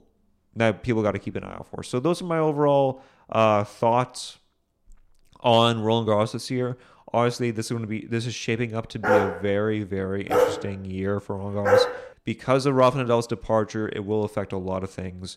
that people gotta keep an eye out for. So those are my overall uh thoughts on Roland Garros this year, obviously this is going to be this is shaping up to be a very very interesting year for Roland Garros because of Rafa Nadal's departure. It will affect a lot of things,